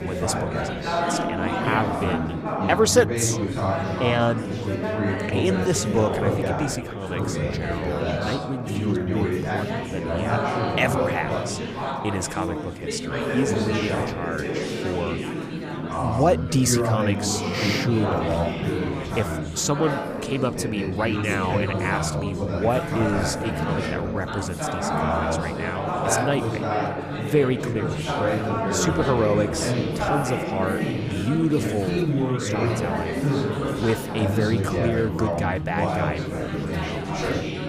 when this book was announced, and I have been ever since. And in this book, and I think in DC Comics in general, Nightwing feels more important than he ha- ever has in his comic book history. He is leading the charge for what dc comics should be if someone came up to me right now and asked me what is a comic that represents dc comics right now it's nightwing very clearly super heroics tons of heart beautiful storytelling with a very clear good guy bad guy role you know